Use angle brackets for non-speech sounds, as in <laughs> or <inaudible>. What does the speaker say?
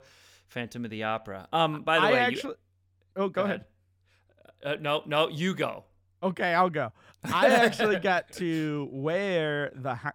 at zero. Phantom of the Opera. Um, By the I way, actually, you, oh, go, go ahead. ahead. Uh, no, no, you go. Okay, I'll go. <laughs> I actually got to wear the